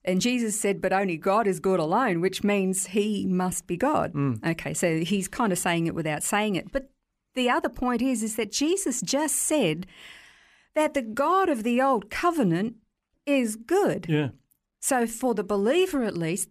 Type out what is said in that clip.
and Jesus said but only God is good alone which means he must be God mm. okay so he's kind of saying it without saying it but the other point is is that Jesus just said that the God of the old covenant is good yeah so for the believer at least